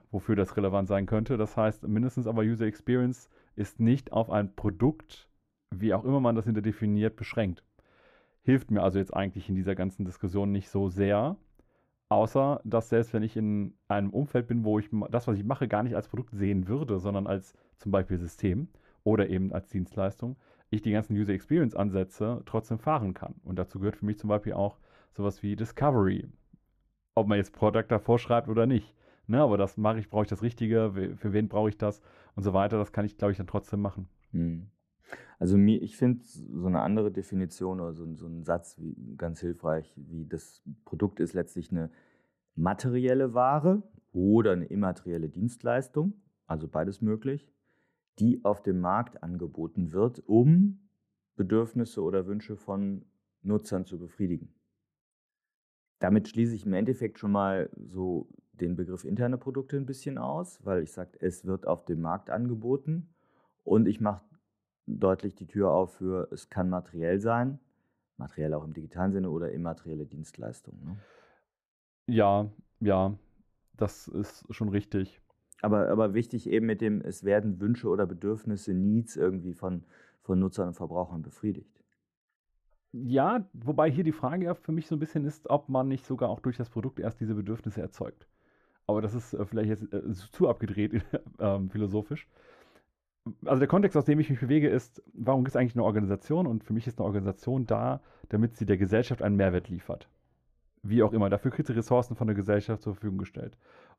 wofür das relevant sein könnte. Das heißt, mindestens aber User Experience ist nicht auf ein Produkt wie auch immer man das hinter definiert, beschränkt. Hilft mir also jetzt eigentlich in dieser ganzen Diskussion nicht so sehr, außer, dass selbst wenn ich in einem Umfeld bin, wo ich das, was ich mache, gar nicht als Produkt sehen würde, sondern als zum Beispiel System oder eben als Dienstleistung, ich die ganzen User Experience Ansätze trotzdem fahren kann. Und dazu gehört für mich zum Beispiel auch sowas wie Discovery. Ob man jetzt Product davor schreibt oder nicht. Ne, aber das mache ich, brauche ich das Richtige? Für wen brauche ich das? Und so weiter. Das kann ich, glaube ich, dann trotzdem machen. Mhm. Also, mir, ich finde so eine andere Definition oder so, so ein Satz wie ganz hilfreich, wie das Produkt ist letztlich eine materielle Ware oder eine immaterielle Dienstleistung, also beides möglich, die auf dem Markt angeboten wird, um Bedürfnisse oder Wünsche von Nutzern zu befriedigen. Damit schließe ich im Endeffekt schon mal so den Begriff interne Produkte ein bisschen aus, weil ich sage, es wird auf dem Markt angeboten und ich mache. Deutlich die Tür auf für es kann materiell sein, materiell auch im digitalen Sinne oder immaterielle Dienstleistungen. Ne? Ja, ja, das ist schon richtig. Aber, aber wichtig eben mit dem, es werden Wünsche oder Bedürfnisse, Needs irgendwie von, von Nutzern und Verbrauchern befriedigt. Ja, wobei hier die Frage für mich so ein bisschen ist, ob man nicht sogar auch durch das Produkt erst diese Bedürfnisse erzeugt. Aber das ist äh, vielleicht jetzt äh, zu abgedreht, äh, philosophisch. Also, der Kontext, aus dem ich mich bewege, ist, warum ist eigentlich eine Organisation? Und für mich ist eine Organisation da, damit sie der Gesellschaft einen Mehrwert liefert. Wie auch immer. Dafür kriegt sie Ressourcen von der Gesellschaft zur Verfügung gestellt.